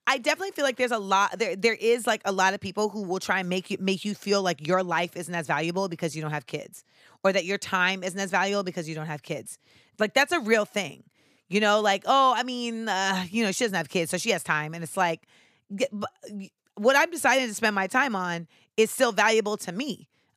I definitely feel like there's a lot there. There is like a lot of people who will try and make you make you feel like your life isn't as valuable because you don't have kids, or that your time isn't as valuable because you don't have kids. Like that's a real thing, you know. Like oh, I mean, uh, you know, she doesn't have kids, so she has time, and it's like. What I've decided to spend my time on is still valuable to me,